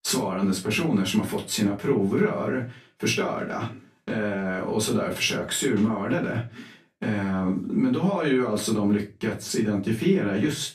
svarandes personer som har fått sina provrör förstörda. Eh, och försöksjur mördade. Eh, men då har ju alltså de lyckats identifiera